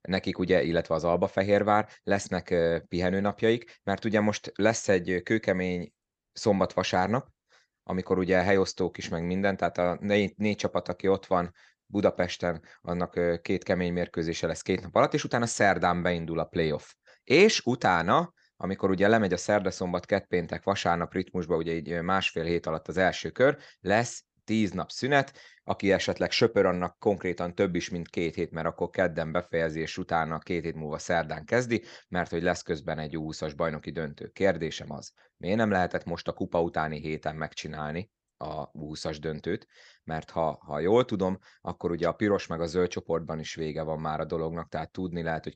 nekik ugye, illetve az Albafehérvár, lesznek pihenőnapjaik, mert ugye most lesz egy kőkemény szombat-vasárnap, amikor ugye helyosztók is meg minden, tehát a négy, négy csapat, aki ott van, Budapesten annak két kemény mérkőzése lesz két nap alatt, és utána szerdán beindul a playoff. És utána, amikor ugye lemegy a szombat kett péntek, vasárnap ritmusba, ugye egy másfél hét alatt az első kör, lesz tíz nap szünet, aki esetleg söpör annak konkrétan több is, mint két hét, mert akkor kedden befejezi, és utána két hét múlva szerdán kezdi, mert hogy lesz közben egy 20-as bajnoki döntő. Kérdésem az, miért nem lehetett most a kupa utáni héten megcsinálni, a 20 döntőt, mert ha, ha jól tudom, akkor ugye a piros meg a zöld csoportban is vége van már a dolognak, tehát tudni lehet,